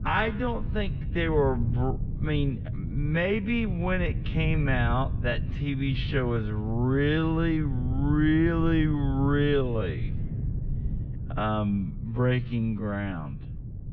I don't think they were br- I mean, maybe when it came out that TV show was really really really um, breaking ground.